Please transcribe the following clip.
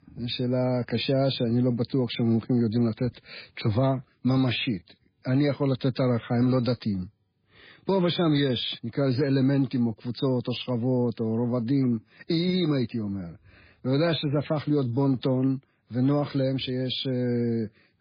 לסוג של מוביל של זה. יש שאלה קשה, שאני לא בטוח שמומחים יודעים לתת תשובה ממשית. אני יכול לתת הערכה, הם לא דתיים. פה ושם יש, נקרא לזה אלמנטים, או קבוצות, או שכבות, או רובדים, איים, הייתי אומר. ואני יודע שזה הפך להיות בון ונוח להם שיש...